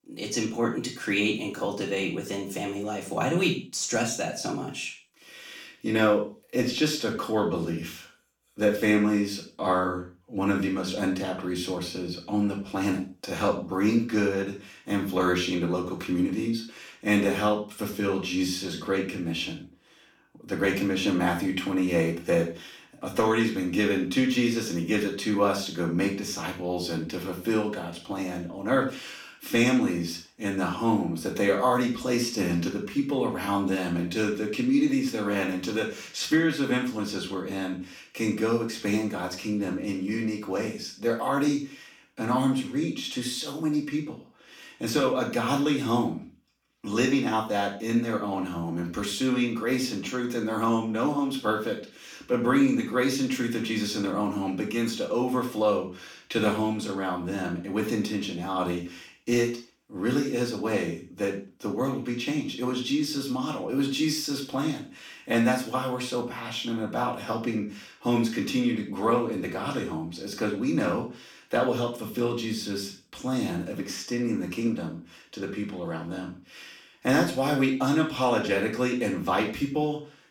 it's important to create and cultivate within family life. Why do we stress that so much? You know, it's just a core belief that families are one of the most untapped resources on the planet. To help bring good and flourishing to local communities, and to help fulfill Jesus's great commission—the great commission, Matthew twenty-eight—that authority has been given to Jesus, and He gives it to us to go make disciples and to fulfill God's plan on earth. Families in the homes that they are already placed in, to the people around them, and to the communities they're in, and to the spheres of influences we're in, can go expand God's kingdom in unique ways. They're already. An arm's reach to so many people. And so, a godly home, living out that in their own home and pursuing grace and truth in their home no home's perfect, but bringing the grace and truth of Jesus in their own home begins to overflow to the homes around them with intentionality. It really is a way that the world will be changed it was jesus' model it was jesus' plan and that's why we're so passionate about helping homes continue to grow into godly homes is because we know that will help fulfill jesus' plan of extending the kingdom to the people around them and that's why we unapologetically invite people